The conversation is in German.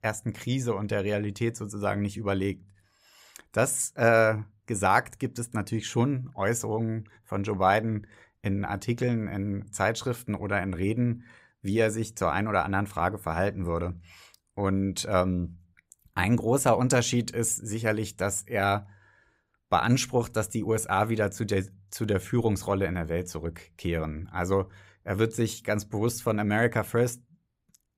ersten Krise und der Realität sozusagen nicht überlegt. Das äh, gesagt gibt es natürlich schon äußerungen von joe biden in artikeln in zeitschriften oder in reden wie er sich zur einen oder anderen frage verhalten würde und ähm, ein großer unterschied ist sicherlich dass er beansprucht dass die usa wieder zu der, zu der führungsrolle in der welt zurückkehren. also er wird sich ganz bewusst von america first